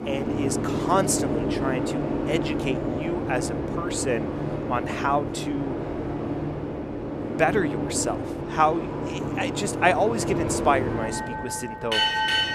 and is constantly trying to educate you as a person on how to better yourself. How I just I always get inspired when I speak with Cinto.